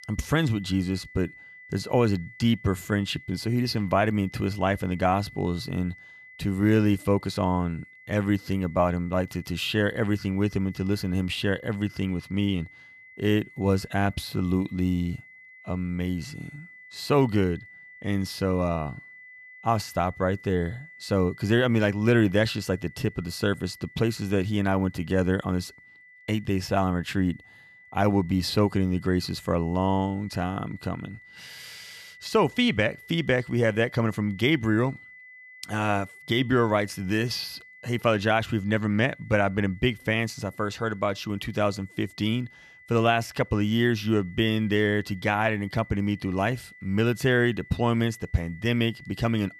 I'm friends with Jesus but there's always a deeper friendship. And so he just invited me into his life and the gospels and to really focus on everything about him, like to, to share everything with him and to listen to him share everything with me. And it was absolutely amazing. So good. And so uh I'll stop right there. So cause there I mean like literally that's just like the tip of the surface. The places that he and I went together on this eight day silent retreat. I will be soaking in the graces for a long time coming. So, feedback, feedback, we have that coming from Gabriel. Uh, Gabriel writes this Hey, Father Josh, we've never met, but I've been a big fan since I first heard about you in 2015. For the last couple of years, you have been there to guide and accompany me through life military, deployments, the pandemic, becoming an